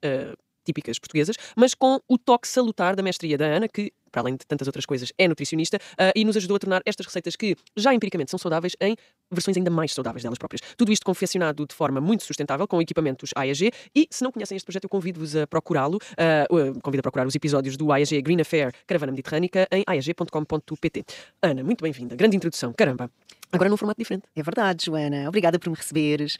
Uh, Típicas portuguesas, mas com o toque salutar da mestria da Ana, que, para além de tantas outras coisas, é nutricionista, uh, e nos ajudou a tornar estas receitas que já empiricamente são saudáveis em versões ainda mais saudáveis delas próprias. Tudo isto confeccionado de forma muito sustentável, com equipamentos AEG. E, se não conhecem este projeto, eu convido-vos a procurá-lo. Uh, uh, convido a procurar os episódios do AEG Green Affair Caravana Mediterrânea em aeg.com.pt. Ana, muito bem-vinda. Grande introdução. Caramba! Agora num formato diferente. É verdade, Joana, obrigada por me receberes.